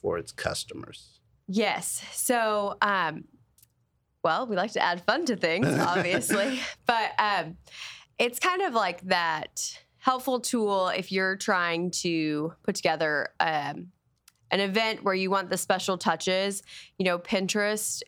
its customers? Yes. So um, well, we like to add fun to things, obviously. but um, it's kind of like that helpful tool if you're trying to put together um an event where you want the special touches, you know, Pinterest